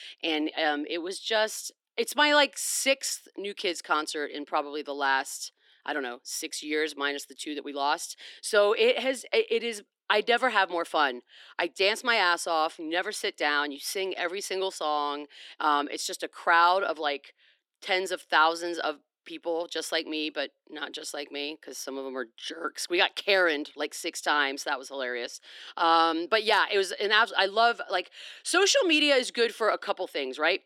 And um, it was just, it's my like sixth New Kids concert in probably the last, I don't know, six years minus the two that we lost. So it has, it is, I never have more fun. I dance my ass off. You Never sit down. You sing every single song. Um, it's just a crowd of like tens of thousands of people just like me, but not just like me because some of them are jerks. We got Karen like six times. So that was hilarious. Um, but yeah, it was an abs- I love like social media is good for a couple things, right?